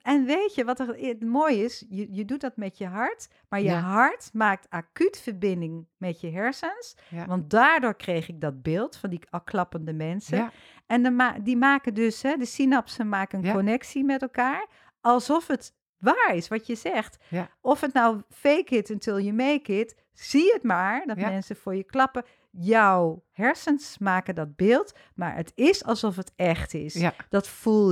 En weet je wat er, het mooi is, je, je doet dat met je hart. Maar je ja. hart maakt acuut verbinding met je hersens. Ja. Want daardoor kreeg ik dat beeld van die al klappende mensen. Ja. En de, die maken dus de synapsen maken een ja. connectie met elkaar. Alsof het waar is wat je zegt. Ja. Of het nou fake it until you make it. Zie het maar, dat ja. mensen voor je klappen jouw hersens maken dat beeld, maar het is alsof het echt is, ja. dat voel